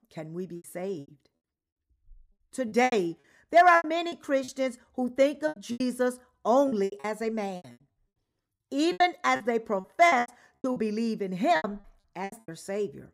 can we be saved. Today, there are many Christians who think of Jesus only as a man. Even as they profess to believe in him as their savior.